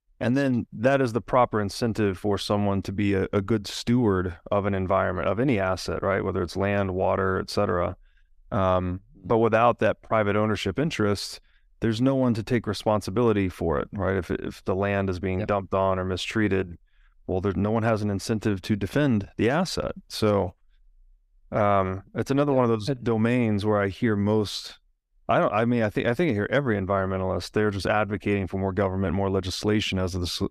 and then that is the proper incentive for someone to be a, a good steward of an environment of any asset right whether it's land water etc um but without that private ownership interest there's no one to take responsibility for it right if, if the land is being yeah. dumped on or mistreated well, there's no one has an incentive to defend the asset, so um, it's another one of those it, domains where I hear most. I don't. I mean, I think I think I hear every environmentalist. They're just advocating for more government, more legislation as